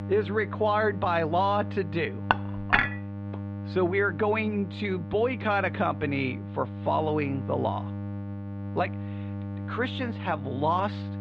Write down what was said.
is required by law to do so we are going to boycott a company for following the law like christians have lost